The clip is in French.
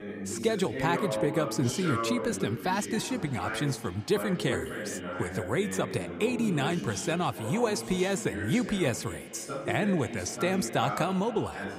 Schedule package pickups and see your cheapest and fastest shipping options from different carriers with rates up to 89% off USPS and UPS rates and with the Stamps.com mobile app.